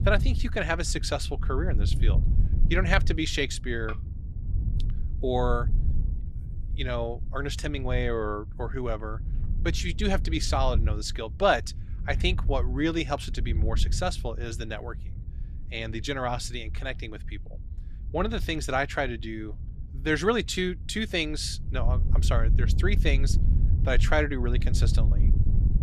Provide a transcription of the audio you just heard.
then I think you can have a successful career in this field. You don't have to be Shakespeare or you know, Ernest Hemingway or or whoever, but you do have to be solid and know the skill. But I think what really helps it to be more successful is the networking and the generosity and connecting with people. One of the things that I try to do, there's really two two things. No, I'm sorry, there's three things. That I try to do really consistently.